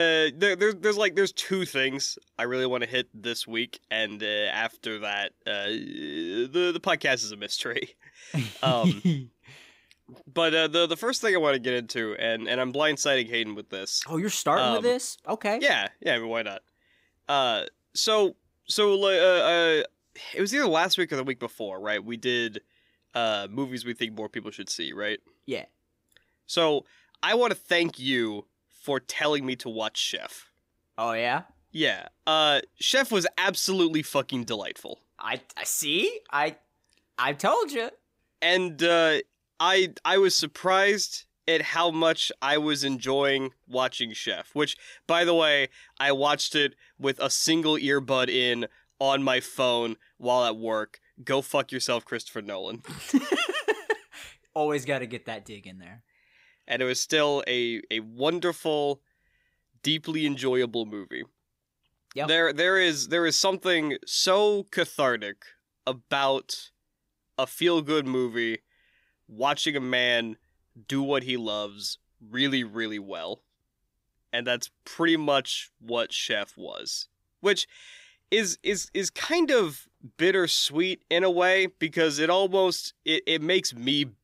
there, there's there's like there's two things I really want to hit this week, and uh, after that, uh, the the podcast is a mystery. um, but uh, the the first thing I want to get into, and and I'm blindsiding Hayden with this. Oh, you're starting um, with this? Okay. Yeah, yeah. I mean, why not? Uh, so so uh, uh, it was either last week or the week before, right? We did uh movies we think more people should see, right? Yeah. So I want to thank you. For telling me to watch Chef. Oh yeah, yeah. Uh, Chef was absolutely fucking delightful. I I see. I I told you. And uh, I I was surprised at how much I was enjoying watching Chef. Which, by the way, I watched it with a single earbud in on my phone while at work. Go fuck yourself, Christopher Nolan. Always got to get that dig in there. And it was still a a wonderful, deeply enjoyable movie. Yep. There there is there is something so cathartic about a feel-good movie watching a man do what he loves really, really well. And that's pretty much what Chef was. Which is, is is kind of bittersweet in a way because it almost it, it makes me